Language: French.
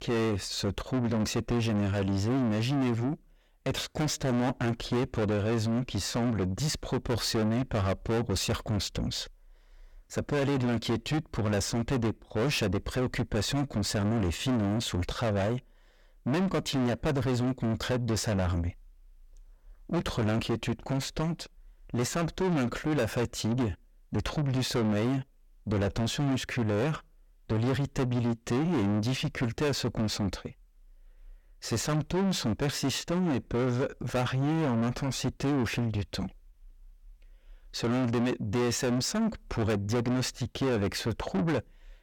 qu'est ce trouble d'anxiété généralisée, imaginez-vous être constamment inquiet pour des raisons qui semblent disproportionnées par rapport aux circonstances. Ça peut aller de l'inquiétude pour la santé des proches à des préoccupations concernant les finances ou le travail, même quand il n'y a pas de raison concrète de s'alarmer. Outre l'inquiétude constante, les symptômes incluent la fatigue, des troubles du sommeil, de la tension musculaire, de l'irritabilité et une difficulté à se concentrer. Ces symptômes sont persistants et peuvent varier en intensité au fil du temps. Selon le DSM-5, pour être diagnostiqué avec ce trouble,